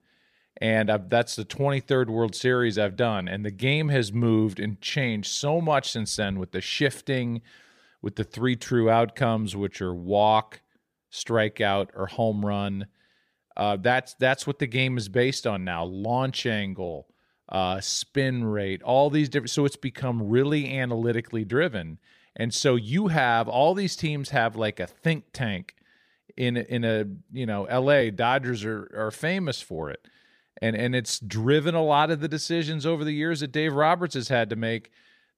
and I've, that's the 23rd World Series I've done, and the game has moved and changed so much since then. With the shifting, with the three true outcomes, which are walk, strikeout, or home run, uh, that's that's what the game is based on now. Launch angle, uh, spin rate, all these different. So it's become really analytically driven, and so you have all these teams have like a think tank in in a you know L.A. Dodgers are, are famous for it. And and it's driven a lot of the decisions over the years that Dave Roberts has had to make.